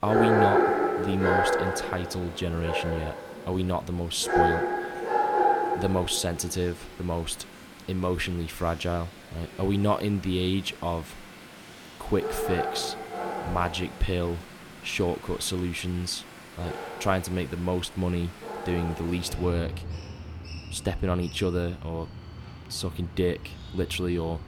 are we not the most entitled generation yet? are we not the most spoilt? The most sensitive, the most emotionally fragile, right? Are we not in the age of quick fix, magic pill, shortcut solutions, like trying to make the most money, doing the least work, stepping on each other, or sucking dick, literally or